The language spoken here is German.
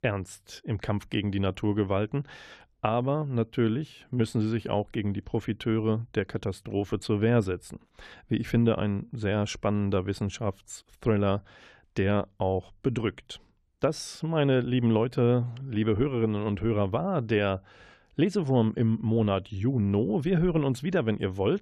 ernst im Kampf gegen die Naturgewalten, aber natürlich müssen sie sich auch gegen die Profiteure der Katastrophe zur Wehr setzen. Wie ich finde, ein sehr spannender Wissenschaftsthriller. Der auch bedrückt. Das, meine lieben Leute, liebe Hörerinnen und Hörer, war der Lesewurm im Monat Juno. Wir hören uns wieder, wenn ihr